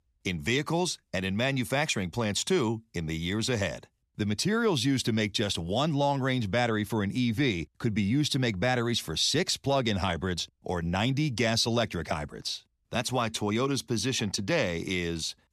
In vehicles and in manufacturing plants, too, in the years ahead. The materials used to make just one long range battery for an EV could be used to make batteries for six plug in hybrids or 90 gas electric hybrids. That's why Toyota's position today is